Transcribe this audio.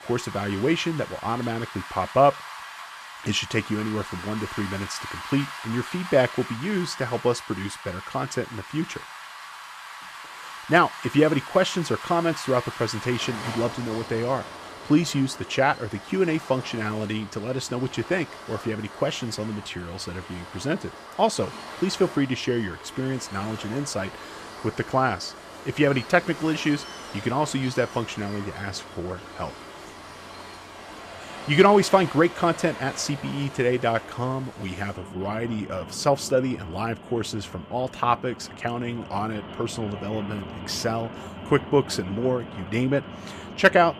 course evaluation that will automatically pop up. It should take you anywhere from one to three minutes to complete, and your feedback will be used to help us produce better content in the future. Now, if you have any questions or comments throughout the presentation, we'd love to know what they are. Please use the chat or the Q&A functionality to let us know what you think or if you have any questions on the materials that are being presented. Also, please feel free to share your experience, knowledge and insight with the class. If you have any technical issues, you can also use that functionality to ask for help. You can always find great content at cpe.today.com. We have a variety of self-study and live courses from all topics: accounting, audit, personal development, Excel, QuickBooks, and more. You name it. Check out